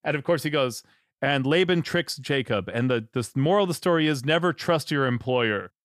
and of course he goes and Laban tricks Jacob and the the moral of the story is never trust your employer